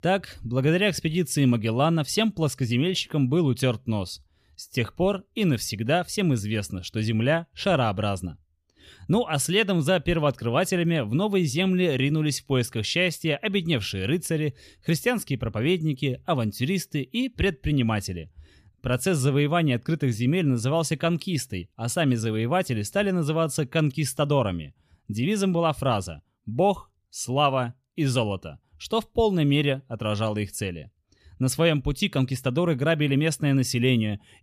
Так, благодаря экспедиции Магеллана, всем плоскоземельщикам был утерт нос. С тех пор и навсегда всем известно, что земля шарообразна. Ну а следом за первооткрывателями в новые земли ринулись в поисках счастья обедневшие рыцари, христианские проповедники, авантюристы и предприниматели. Процесс завоевания открытых земель назывался конкистой, а сами завоеватели стали называться конкистадорами. Девизом была фраза ⁇ Бог, слава и золото ⁇ что в полной мере отражало их цели. На своем пути конкистадоры грабили местное население,